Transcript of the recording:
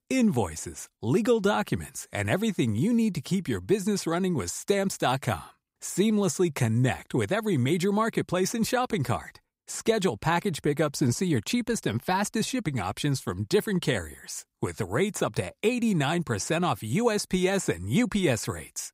invoices, legal documents, and everything you need to keep your business running with Stamps.com seamlessly connect with every major marketplace and shopping cart. Schedule package pickups and see your cheapest and fastest shipping options from different carriers. With rates up to 89% off USPS and UPS rates.